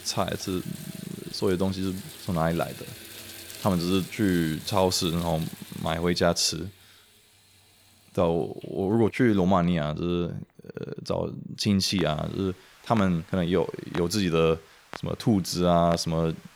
菜，吃的所有东西是从哪里来的。他们只是去超市，然后买回家吃。到，我如果去罗马尼亚，就是呃找亲戚啊，就是他们可能有有自己的什么兔子啊，什